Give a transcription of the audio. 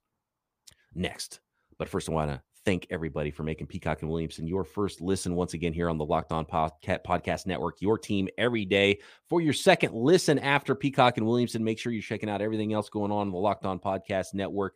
next but first i want to thank everybody for making peacock and williamson your first listen once again here on the locked on Pod- podcast network your team every day for your second listen after peacock and williamson make sure you're checking out everything else going on in the locked on podcast network